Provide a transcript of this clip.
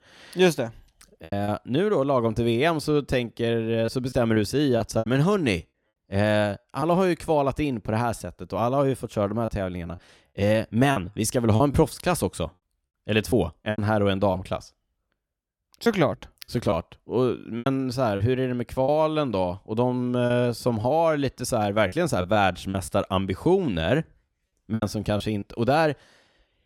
Just det eh, Nu då, lagom till VM så tänker, så bestämmer USA att så här Men hörni, eh, alla har ju kvalat in på det här sättet och alla har ju fått köra de här tävlingarna eh, Men, vi ska väl ha en proffsklass också? Eller två, en herr och en damklass? Såklart Såklart, och, men så här, hur är det med kvalen då? Och de eh, som har lite så här, verkligen så här, världsmästarambitioner men som kanske inte, och där,